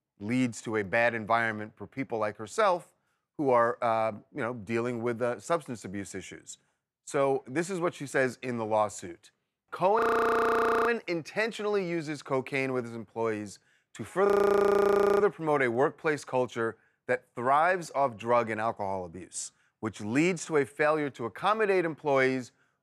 leads to a bad environment for people like herself who are uh, you know, dealing with uh, substance abuse issues. So, this is what she says in the lawsuit. Cohen intentionally uses cocaine with his employees to further promote a workplace culture that thrives off drug and alcohol abuse, which leads to a failure to accommodate employees